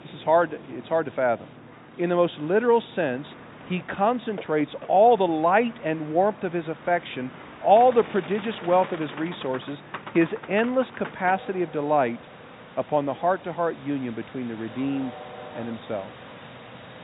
this is hard it's hard to fathom. In the most literal sense, he concentrates all the light and warmth of his affection, all the prodigious wealth of his resources, his endless capacity of delight upon the heart-to-heart union between the redeemed and himself.